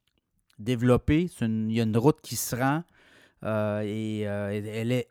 développée il y a une route qui se rend euh, et euh, elle est